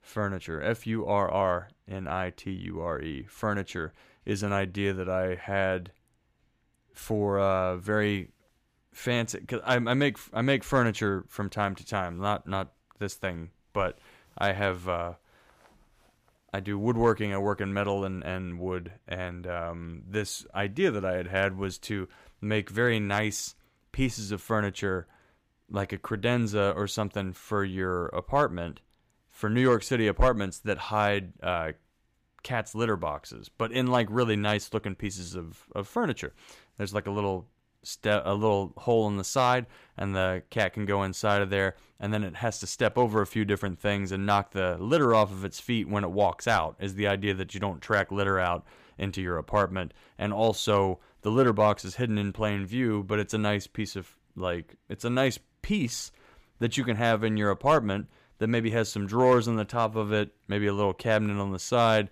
furniture f u r r n i t u r e furniture is an idea that i had for a uh, very Fancy because I, I make I make furniture from time to time, not not this thing, but I have uh, I do woodworking, I work in metal and, and wood. And um, this idea that I had had was to make very nice pieces of furniture, like a credenza or something for your apartment for New York City apartments that hide uh, cats' litter boxes, but in like really nice looking pieces of, of furniture, there's like a little Ste- a little hole in the side and the cat can go inside of there and then it has to step over a few different things and knock the litter off of its feet when it walks out is the idea that you don't track litter out into your apartment and also the litter box is hidden in plain view but it's a nice piece of like it's a nice piece that you can have in your apartment that maybe has some drawers on the top of it maybe a little cabinet on the side